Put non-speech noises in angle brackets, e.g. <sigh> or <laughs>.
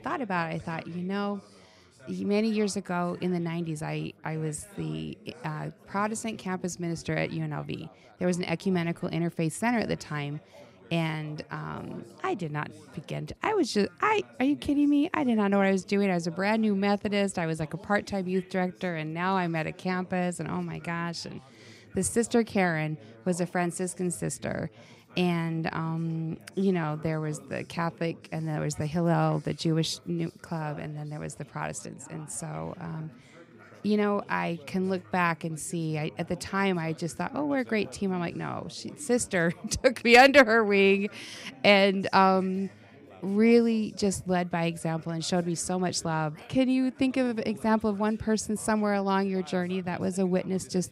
thought about it, I thought you know many years ago in the 90s, I I was the uh, Protestant campus minister at UNLV. There was an ecumenical interface center at the time. And um I did not begin to I was just I are you kidding me? I did not know what I was doing. I was a brand new Methodist. I was like a part time youth director and now I'm at a campus and oh my gosh. And the sister Karen was a Franciscan sister. And um, you know, there was the Catholic and there was the Hillel, the Jewish New Club, and then there was the Protestants. And so um you know, I can look back and see. I, at the time, I just thought, "Oh, we're a great team." I'm like, "No, she sister <laughs> took me under her wing, and um, really just led by example and showed me so much love." Can you think of an example of one person somewhere along your journey that was a witness